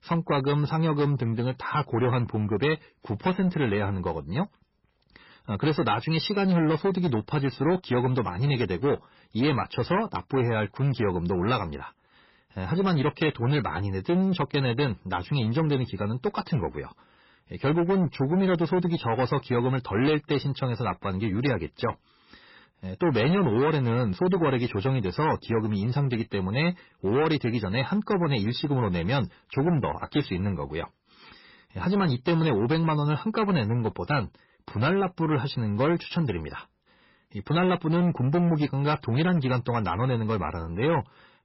성과금 상여금 등등을 다 고려한 봉급의 9%를 내야 하는 거거든요. 그래서 나중에 시간이 흘러 소득이 높아질수록 기여금도 많이 내게 되고 이에 맞춰서 납부해야 할군 기여금도 올라갑니다. 하지만 이렇게 돈을 많이 내든 적게 내든 나중에 인정되는 기간은 똑같은 거고요. 결국은 조금이라도 소득이 적어서 기여금을 덜낼때 신청해서 납부하는 게 유리하겠죠. 또 매년 5월에는 소득 거래기 조정이 돼서 기여금이 인상되기 때문에 5월이 되기 전에 한꺼번에 일시금으로 내면 조금 더 아낄 수 있는 거고요. 하지만 이 때문에 500만 원을 한꺼번에 내는 것보단 분할납부를 하시는 걸 추천드립니다. 분할납부는 군복무기간과 동일한 기간 동안 나눠내는 걸 말하는데요.